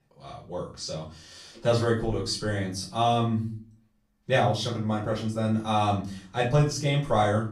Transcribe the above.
uh, work so that was very cool to experience um yeah, I'll just jump into my impressions then. Um, I'd played this game prior